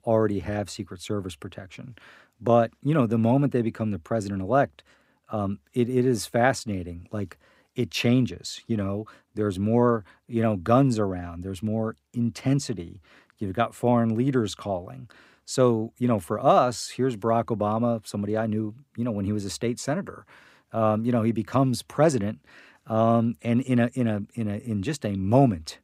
already have secret service protection but you know the moment they become the president-elect um, it, it is fascinating like it changes you know there's more you know guns around there's more intensity you've got foreign leaders calling so you know, for us, here's Barack Obama, somebody I knew, you know, when he was a state senator. Um, you know, he becomes president, um, and in a in a in a in just a moment,